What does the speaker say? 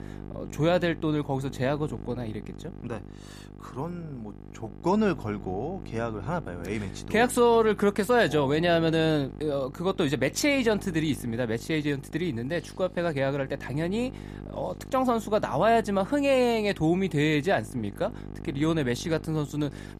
줘야 될 돈을 거기서 제약을 줬거나 이랬겠죠. 네, 그런 뭐 조건을 걸고 계약을 하나 봐요. A 매치도 계약서를 그렇게 써야죠. 어... 왜냐하면은 그것도 이제 매치 에이전트들이 있습니다. 매치 에이전트들이 있는데 축구협회가 계약을 할때 당연히 어, 특정 선수가 나와야지만 흥행에 도움이 되지 않습니까? 특히 리오네 메시 같은 선수는